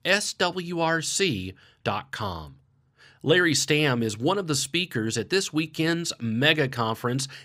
swrc.com. Larry Stam is one of the speakers at this weekend's mega conference